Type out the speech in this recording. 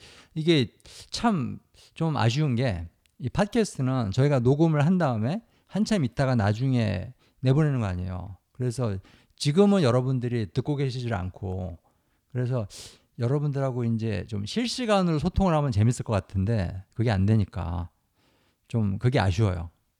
이게 참좀 아쉬운 게이 팟캐스트는 저희가 녹음을 한 다음에 한참 있다가 나중에 내보내는 거 아니에요. 그래서 지금은 여러분들이 듣고 계시질 않고, 그래서 여러분들하고 이제 좀 실시간으로 소통을 하면 재밌을 것 같은데 그게 안 되니까 좀 그게 아쉬워요.